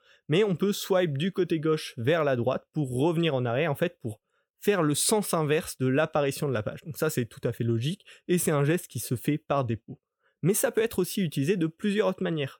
mais on peut swipe du côté gauche vers la droite pour revenir en arrière en fait pour faire le sens inverse de l'apparition de la page donc ça c'est tout à fait logique et c'est un geste qui se fait par dépôt mais ça peut être aussi utilisé de plusieurs autres manières